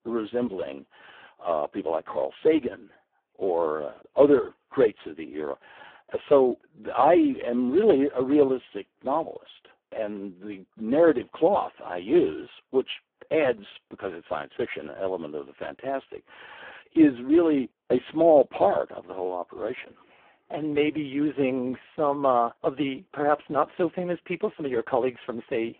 resembling uh, people like Carl Sagan or uh, other greats of the era. So I am really a realistic novelist. And the narrative cloth I use, which adds, because it's science fiction, an element of the fantastic, is really a small part of the whole operation. And maybe using some uh, of the perhaps not so famous people, some of your colleagues from, say,